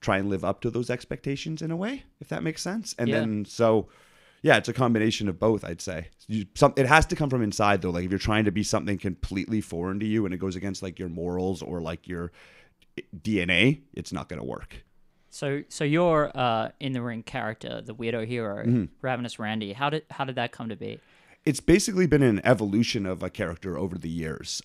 try and live up to those expectations in a way if that makes sense and yeah. then so yeah, it's a combination of both. I'd say some it has to come from inside though. Like if you're trying to be something completely foreign to you and it goes against like your morals or like your DNA, it's not going to work. So, so your uh in the ring character, the weirdo hero, mm-hmm. Ravenous Randy, how did how did that come to be? It's basically been an evolution of a character over the years.